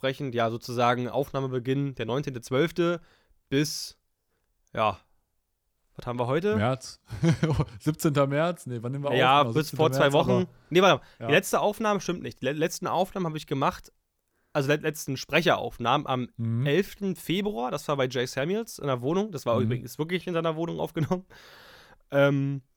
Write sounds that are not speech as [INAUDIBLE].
ja, sozusagen, Aufnahmebeginn der 19.12. bis, ja, was haben wir heute? März. [LAUGHS] 17. März? Nee, wann nehmen wir auf? Ja, also bis vor März, zwei Wochen. Nee, warte mal. Ja. die letzte Aufnahme stimmt nicht. Die letzten Aufnahmen habe ich gemacht. Also, die letzten Sprecheraufnahmen am mhm. 11. Februar, das war bei Jay Samuels in der Wohnung, das war mhm. übrigens wirklich in seiner Wohnung aufgenommen. Ähm,